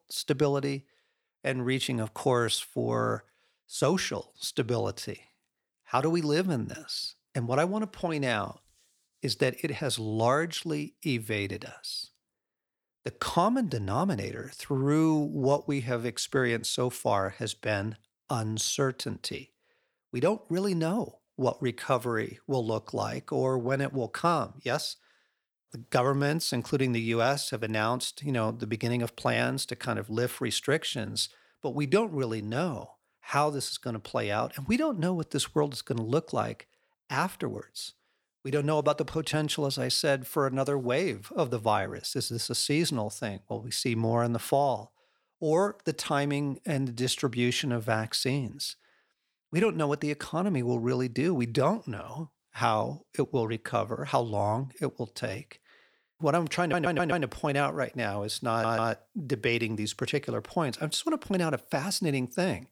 stability, and reaching, of course, for social stability. How do we live in this? And what I want to point out is that it has largely evaded us the common denominator through what we have experienced so far has been uncertainty we don't really know what recovery will look like or when it will come yes the governments including the us have announced you know the beginning of plans to kind of lift restrictions but we don't really know how this is going to play out and we don't know what this world is going to look like afterwards we don't know about the potential, as i said, for another wave of the virus. is this a seasonal thing? will we see more in the fall? or the timing and the distribution of vaccines? we don't know what the economy will really do. we don't know how it will recover, how long it will take. what i'm trying to point out right now is not debating these particular points. i just want to point out a fascinating thing.